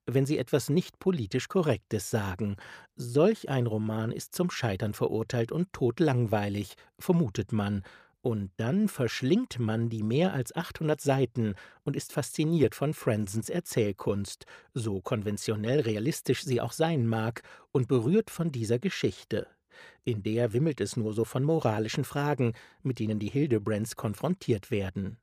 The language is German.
wenn sie etwas nicht politisch korrektes sagen. Solch ein Roman ist zum Scheitern verurteilt und totlangweilig, vermutet man, und dann verschlingt man die mehr als 800 Seiten und ist fasziniert von Franzens Erzählkunst, so konventionell realistisch sie auch sein mag, und berührt von dieser Geschichte. In der wimmelt es nur so von moralischen Fragen, mit denen die Hildebrands konfrontiert werden.